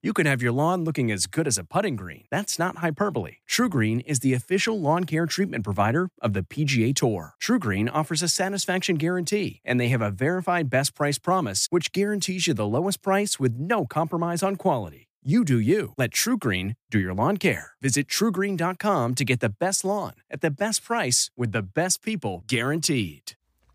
you can have your lawn looking as good as a putting green. That's not hyperbole. True green is the official lawn care treatment provider of the PGA Tour. True green offers a satisfaction guarantee, and they have a verified best price promise, which guarantees you the lowest price with no compromise on quality. You do you. Let TrueGreen do your lawn care. Visit truegreen.com to get the best lawn at the best price with the best people guaranteed.